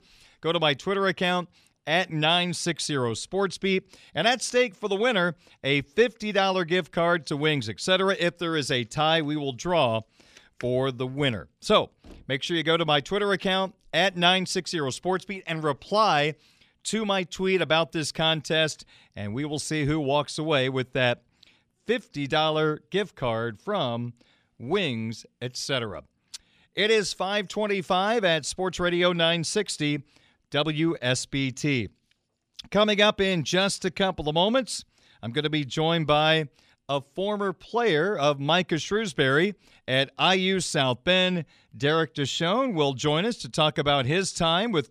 go to my Twitter account at nine six zero sportsbeat, and at stake for the winner a fifty dollar gift card to Wings, etc. If there is a tie, we will draw for the winner. So make sure you go to my Twitter account. At 960 SportsBeat and reply to my tweet about this contest, and we will see who walks away with that $50 gift card from Wings, etc. It is 525 at Sports Radio 960 WSBT. Coming up in just a couple of moments, I'm going to be joined by a former player of micah shrewsbury at iu south bend derek dashone will join us to talk about his time with